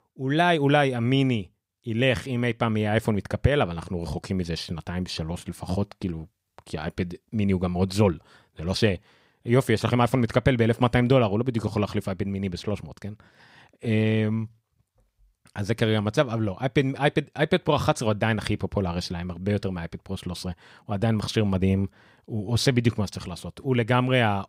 אולי אולי המיני ילך אם אי פעם יהיה אייפון מתקפל, אבל אנחנו רחוקים מזה שנתיים שלוש לפחות, כאילו, כי האייפד מיני הוא גם מאוד זול. זה לא ש... יופי, יש לכם אייפון מתקפל ב-1200 דולר, הוא לא בדיוק יכול להחליף אייפד מיני ב-300, כן? אז זה כרגע המצב אבל לא אייפד אייפד אייפד פרו 11 עדיין הכי פופולרי שלהם הרבה יותר מהאייפד פרו 13 הוא עדיין מכשיר מדהים הוא עושה בדיוק מה שצריך לעשות הוא לגמרי